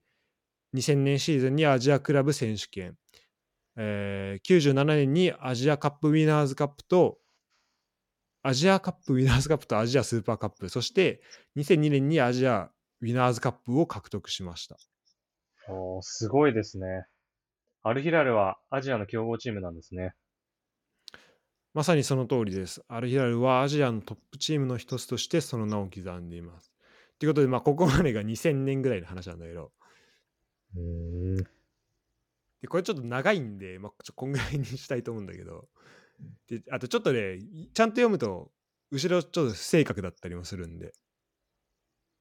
年シーズンにアジアクラブ選手権、97年にアジアカップウィナーズカップと、アジアカップ、ウィナーズカップとアジアスーパーカップ、そして2002年にアジアウィナーズカップを獲得しました。おすごいですね。アルヒラルはアジアの強豪チームなんですね。まさにその通りです。アルヒラルはアジアのトップチームの一つとしてその名を刻んでいます。ということで、まあ、ここまでが2000年ぐらいの話なんだけど。うんで。これちょっと長いんで、まあ、ちょっこんぐらいにしたいと思うんだけど。であとちょっとねちゃんと読むと後ろちょっと不正確だったりもするんで